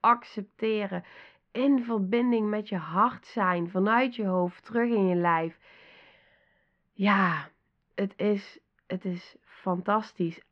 accepteren, in verbinding met je hart zijn, vanuit je hoofd terug in je lijf. Ja, het is, het is fantastisch